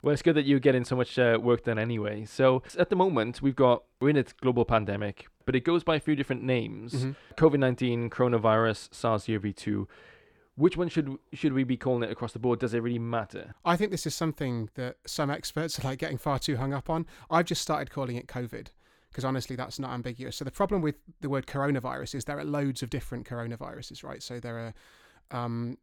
Well, it's good that you're getting so much uh, work done anyway. So at the moment, we've got, we're in a global pandemic, but it goes by a few different names mm-hmm. COVID 19, coronavirus, SARS CoV 2 which one should should we be calling it across the board does it really matter i think this is something that some experts are like getting far too hung up on i've just started calling it covid because honestly that's not ambiguous so the problem with the word coronavirus is there are loads of different coronaviruses right so there are um,